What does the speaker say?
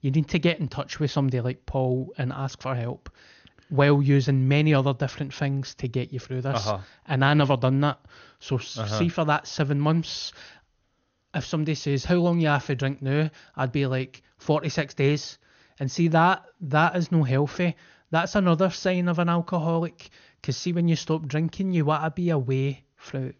you need to get in touch with somebody like paul and ask for help while using many other different things to get you through this. Uh-huh. And I never done that. So uh-huh. see for that seven months, if somebody says, how long you have to drink now? I'd be like 46 days. And see that, that is no healthy. That's another sign of an alcoholic because see when you stop drinking, you want to be away through,